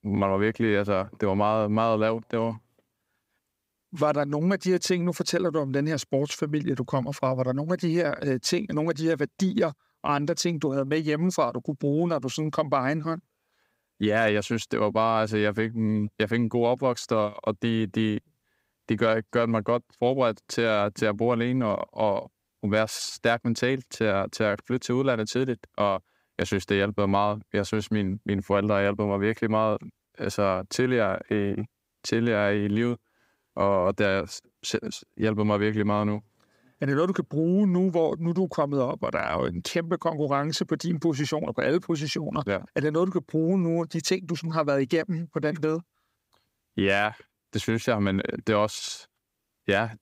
man var virkelig, altså, det var meget, meget lavt. Det var. var. der nogle af de her ting, nu fortæller du om den her sportsfamilie, du kommer fra. Var der nogle af de her ting, nogle af de her værdier og andre ting, du havde med hjemmefra, du kunne bruge, når du sådan kom på egen hånd? Ja, jeg synes, det var bare, altså, jeg fik en, jeg fik en god opvokst, og de, de det gør, gør, mig godt forberedt til at, til at bo alene og, og, og være stærk mentalt til at, til at flytte til udlandet tidligt. Og jeg synes, det hjælper meget. Jeg synes, min, mine forældre har hjulpet mig virkelig meget altså, tidligere, i, tillere i livet. Og det hjælper mig virkelig meget nu. Er det noget, du kan bruge nu, hvor nu du er kommet op, og der er jo en kæmpe konkurrence på din positioner og på alle positioner? Ja. Er det noget, du kan bruge nu, de ting, du som har været igennem på den vej? Ja, det synes jeg, men det er også... Ja,